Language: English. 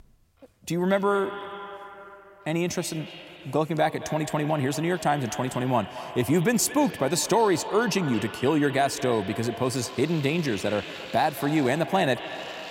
Do you remember any interest in looking back at 2021? Here's the New York Times in 2021. If you've been spooked by the stories urging you to kill your gas stove because it poses hidden dangers that are bad for you and the planet,